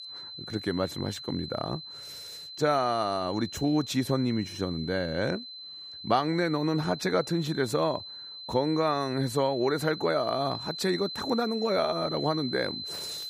그렇게 말씀하실 겁니다. 자, 우리 조지선님이 주셨는데 막내 너는 하체가 튼실해서 건강해서 오래 살 거야. 하체 이거 타고나는 거야. 라고 하는데,